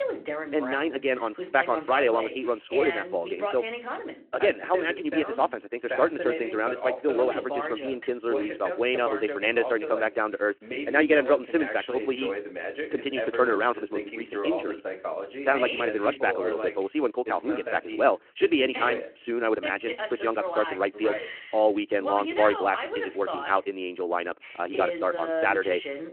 and nine again on back on friday along with eight runs scored in that ball game so Again, how mad can you be at this offense? I think they're starting to turn things around despite still low averages from Ian Kinsler, Luis Valbuena, Jose Fernandez starting to come back down to earth. And now you get Andrelton Simmons back. So hopefully he continues to turn it around from his most recent injury. Sounded like he might have been rushed back a little bit, but we'll see when Cole Calhoun gets back as well. Should be anytime soon, I would imagine. Chris Young got the starts in right field. All weekend long. Jabari Blash just isn't working out in the Angel lineup. Uh, he got a start on Saturday.